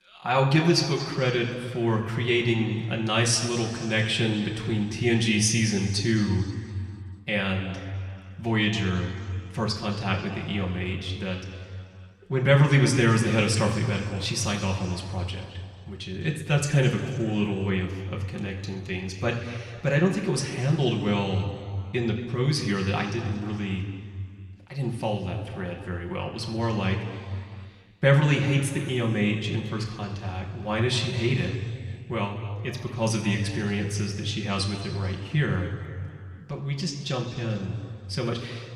I'll give this book credit for creating a nice little connection between TNG season 2 and Voyager first contact with the EMH that when Beverly was there as the head of Starfleet medical she signed off on this project which is it's that's kind of a cool little way of of connecting things but but I don't think it was handled well in the prose here that I didn't really I didn't follow that thread very well it was more like Beverly hates the EMH in first contact. Why does she hate it? Well, it's because of the experiences that she has with it right here. But we just jump in so much.